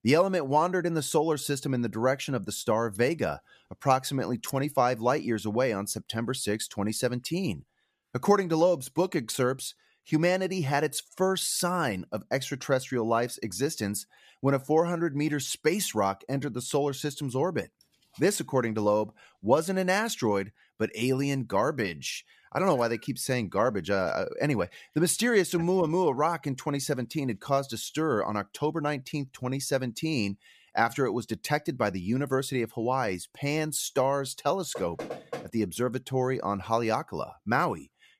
The element wandered in the solar system in the direction of the star Vega, approximately 25 light years away on September 6, 2017. According to Loeb's book excerpts, humanity had its first sign of extraterrestrial life's existence when a 400 meter space rock entered the solar system's orbit. This, according to Loeb, wasn't an asteroid, but alien garbage i don't know why they keep saying garbage uh, anyway the mysterious umuamua rock in 2017 had caused a stir on october 19 2017 after it was detected by the university of hawaii's pan-stars telescope at the observatory on haleakala maui